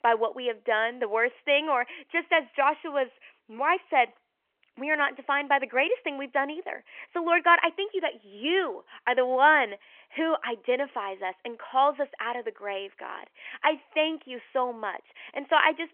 by what we have done, the worst thing, or just as Joshua's wife said. We are not defined by the greatest thing we've done either. So Lord God, I thank you that you are the one who identifies us and calls us out of the grave, God. I thank you so much. And so I